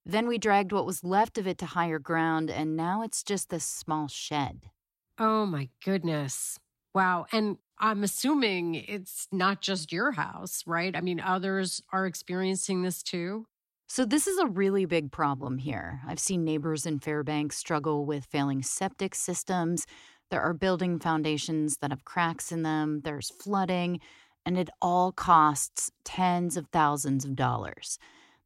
Then we dragged what was left of it to higher ground, and now it's just this small shed. Oh my goodness. Wow. And I'm assuming it's not just your house, right? I mean, others are experiencing this too. So, this is a really big problem here. I've seen neighbors in Fairbanks struggle with failing septic systems. There are building foundations that have cracks in them, there's flooding. And it all costs tens of thousands of dollars.